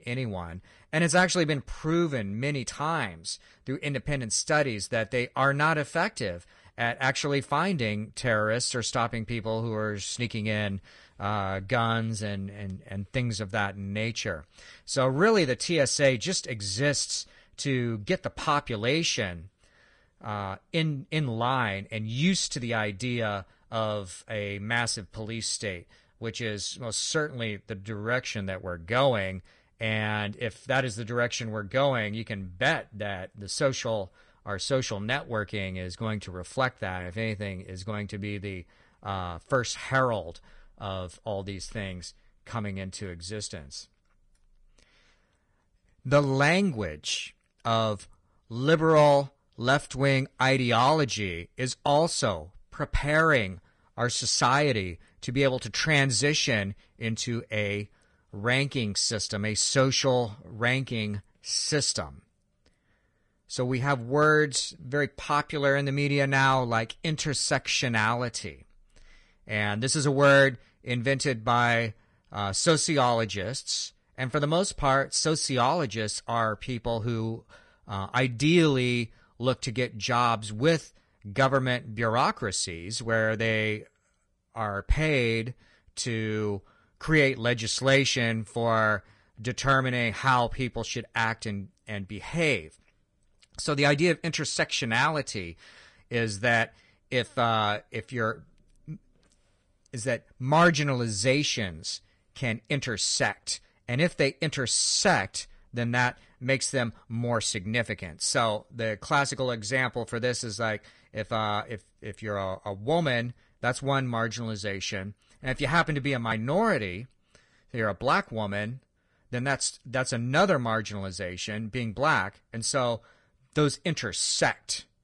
anyone. And it's actually been proven many times through independent studies that they are not effective at actually finding terrorists or stopping people who are sneaking in uh, guns and, and and things of that nature. So, really, the TSA just exists to get the population uh, in, in line and used to the idea. Of a massive police state, which is most certainly the direction that we're going, and if that is the direction we're going, you can bet that the social, our social networking is going to reflect that. If anything, is going to be the uh, first herald of all these things coming into existence. The language of liberal left-wing ideology is also. Preparing our society to be able to transition into a ranking system, a social ranking system. So, we have words very popular in the media now, like intersectionality. And this is a word invented by uh, sociologists. And for the most part, sociologists are people who uh, ideally look to get jobs with government bureaucracies where they are paid to create legislation for determining how people should act and, and behave. So the idea of intersectionality is that if, uh, if you're is that marginalizations can intersect. and if they intersect, then that makes them more significant. So the classical example for this is like, if, uh, if, if you're a, a woman, that's one marginalization. And if you happen to be a minority, you're a black woman, then that's that's another marginalization, being black. And so those intersect.